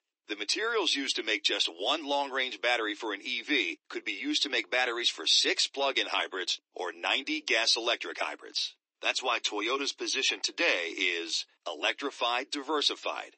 The materials used to make just one long range battery for an EV could be used to make batteries for six plug in hybrids or 90 gas electric hybrids. That's why Toyota's position today is electrified diversified,